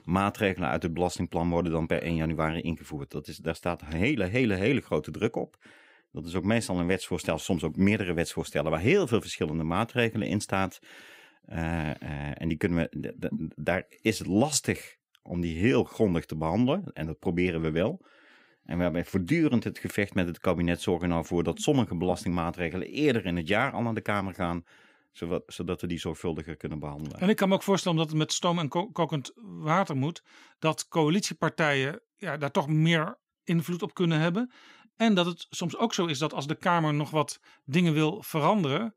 maatregelen uit het belastingplan worden dan per 1 januari ingevoerd. Dat is, daar staat een hele, hele, hele grote druk op. Dat is ook meestal een wetsvoorstel, soms ook meerdere wetsvoorstellen. Waar heel veel verschillende maatregelen in staan. Uh, uh, en die kunnen we, d- d- d- daar is het lastig om die heel grondig te behandelen en dat proberen we wel. En we hebben voortdurend het gevecht met het kabinet zorgen we nou voor dat sommige belastingmaatregelen eerder in het jaar al naar de kamer gaan, zodat we die zorgvuldiger kunnen behandelen. En ik kan me ook voorstellen dat het met stoom en kokend water moet, dat coalitiepartijen ja, daar toch meer invloed op kunnen hebben, en dat het soms ook zo is dat als de kamer nog wat dingen wil veranderen